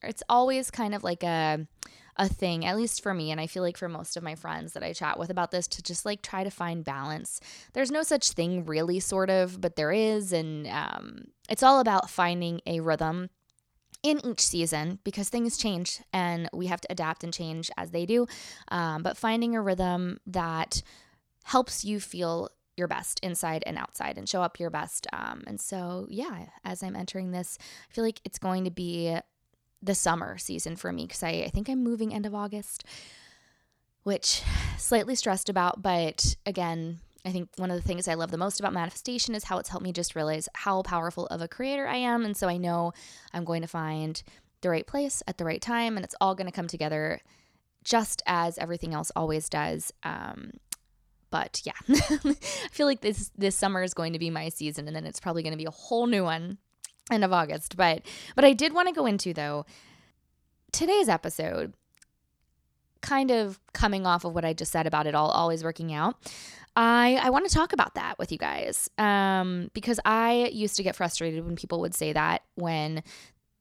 it's always kind of like a, a thing, at least for me. And I feel like for most of my friends that I chat with about this, to just like try to find balance. There's no such thing, really, sort of, but there is. And um, it's all about finding a rhythm in each season because things change and we have to adapt and change as they do um, but finding a rhythm that helps you feel your best inside and outside and show up your best um, and so yeah as i'm entering this i feel like it's going to be the summer season for me because I, I think i'm moving end of august which slightly stressed about but again I think one of the things I love the most about manifestation is how it's helped me just realize how powerful of a creator I am, and so I know I'm going to find the right place at the right time, and it's all going to come together, just as everything else always does. Um, but yeah, I feel like this this summer is going to be my season, and then it's probably going to be a whole new one end of August. But but I did want to go into though today's episode, kind of coming off of what I just said about it all always working out. I, I want to talk about that with you guys um, because I used to get frustrated when people would say that. When